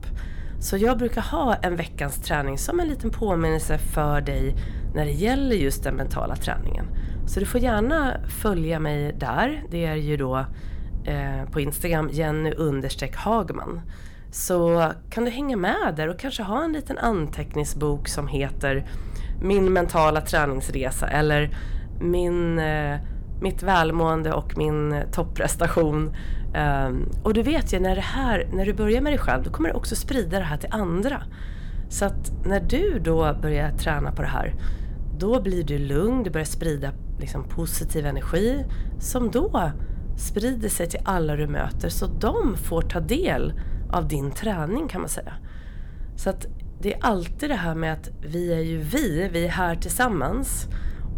Så jag brukar ha en veckans träning som en liten påminnelse för dig när det gäller just den mentala träningen. Så du får gärna följa mig där. Det är ju då eh, på Instagram, Jenny Hagman. Så kan du hänga med där och kanske ha en liten anteckningsbok som heter Min mentala träningsresa eller Min eh, mitt välmående och min topprestation. Um, och du vet ju när det här, när du börjar med dig själv, då kommer du också sprida det här till andra. Så att när du då börjar träna på det här, då blir du lugn, du börjar sprida liksom, positiv energi, som då sprider sig till alla du möter, så att de får ta del av din träning kan man säga. Så att det är alltid det här med att vi är ju vi, vi är här tillsammans.